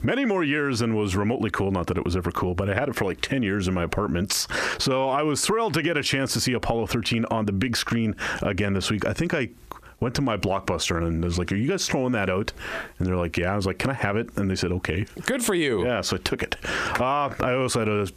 many more years than was remotely cool. Not that it was ever cool, but I had it for like 10 years in my apartments. So I was thrilled to get a chance to see Apollo 13 on the big screen again this week. I think I went to my Blockbuster and was like, Are you guys throwing that out? And they're like, yeah. I was like, can I have it? And they said, okay. Good for you. Yeah, so I took it. Uh, I also had a